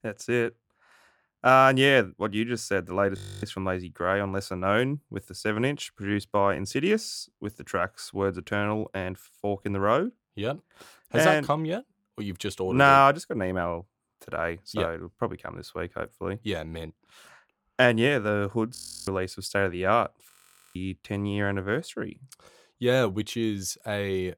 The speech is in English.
it. And uh, yeah, what you just said—the latest release from Lazy Gray on Lesser Known with the seven-inch, produced by Insidious, with the tracks "Words Eternal" and "Fork in the Road." Yeah. Has and that come yet? Or you've just ordered? Nah, it? No, I just got an email today, so yep. it'll probably come this week, hopefully. Yeah, meant. And yeah, the Hoods re-release was State of the Art for ten-year anniversary. Yeah, which is a